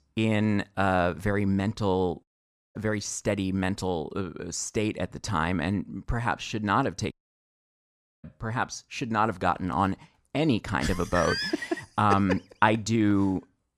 In a very mental, very steady mental state at the time, and perhaps should not have taken ship. Perhaps should not have gotten on any kind of a boat. um, I do